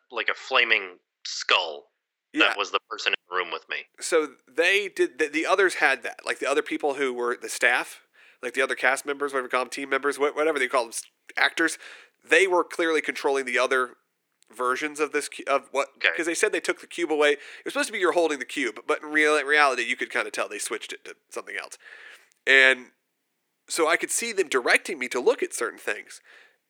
like a flaming skull that yeah. was the person in the room with me. So they did the, the others had that. Like the other people who were the staff, like the other cast members, whatever we call them, team members, whatever they call them, actors, they were clearly controlling the other versions of this of what because okay. they said they took the cube away. It was supposed to be you're holding the cube, but in real reality you could kind of tell they switched it to something else. And so I could see them directing me to look at certain things